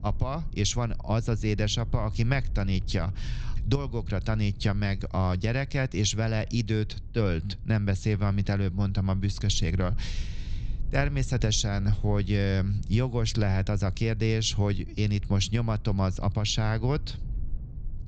apa, és van az az édesapa, aki megtanítja. Dolgokra tanítja meg a gyereket, és vele időt tölt. Nem beszélve, amit előbb mondtam a büszkeségről. Természetesen, hogy jogos lehet az a kérdés, hogy én itt most nyomatom az apaságot,